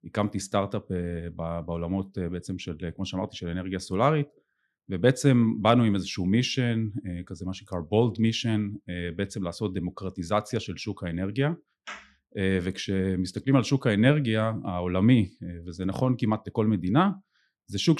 הקמתי סטארט-אפ בעולמות בעצם של, כמו שאמרתי, של אנרגיה סולארית, ובעצם באנו עם איזשהו מישן, כזה מה שנקרא בולד מישן, בעצם לעשות דמוקרטיזציה של שוק האנרגיה, וכשמסתכלים על שוק האנרגיה העולמי, וזה נכון כמעט לכל מדינה, זה